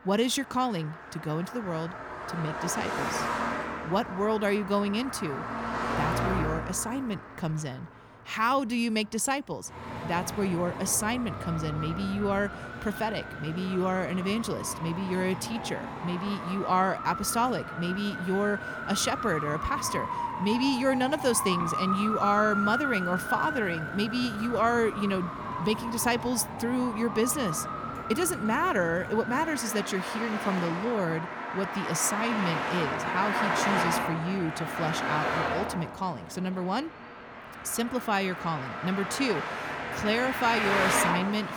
What is your calling to go into the world to make disciples? What world are you going into? That's where your assignment comes in. How do you make disciples? That's where your assignment comes in. Maybe you are prophetic. Maybe you are an evangelist. Maybe you're a teacher. Maybe you are apostolic. Maybe you're a shepherd or a pastor. Maybe you're none of those things and you are mothering or fathering. Maybe you are, you know, Making disciples through your business. It doesn't matter. What matters is that you're hearing from the Lord what the assignment is, how He chooses for you to flush out your ultimate calling. So, number one, simplify your calling. Number two, clarify your assignment